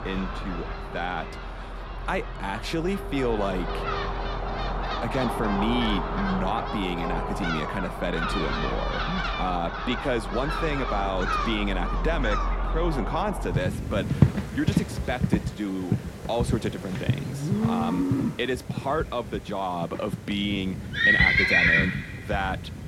into that i actually feel like Again, for me, not being in academia kind of fed into it more. Uh, because one thing about being an academic, pros and cons to this, but you're just expected to do all sorts of different things. Um, it is part of the job of being an academic that